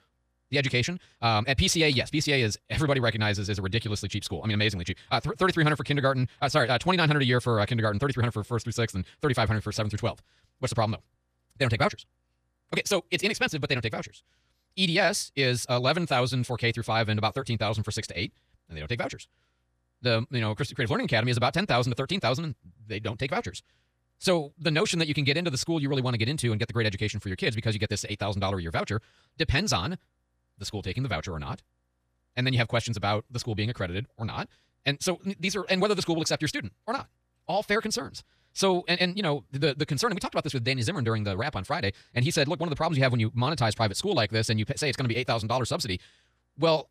the education um, at PCA, yes, PCA is everybody recognizes is a ridiculously cheap school. I mean, amazingly cheap. Thirty uh, three hundred for kindergarten. Uh, sorry, uh, twenty nine hundred a year for uh, kindergarten. Thirty three hundred for first through sixth, and thirty five hundred for seventh through twelve. What's the problem though? They don't take vouchers. Okay, so it's inexpensive, but they don't take vouchers. EDS is 11,000 for K through 5 and about 13,000 for 6 to 8 and they don't take vouchers. The you know Creative Learning Academy is about 10,000 to 13,000 and they don't take vouchers. So the notion that you can get into the school you really want to get into and get the great education for your kids because you get this $8,000 a year voucher depends on the school taking the voucher or not. And then you have questions about the school being accredited or not and so these are and whether the school will accept your student or not all fair concerns so and and you know the the concern and we talked about this with danny zimmerman during the wrap on friday and he said look one of the problems you have when you monetize private school like this and you pay, say it's going to be $8000 subsidy well